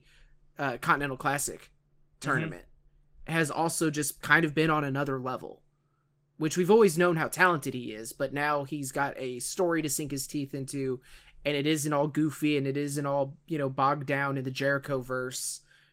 Continental Classic tournament, mm-hmm. has also just kind of been on another level. Which we've always known how talented he is, but now he's got a story to sink his teeth into, and it isn't all goofy, and it isn't all you know bogged down in the Jericho verse.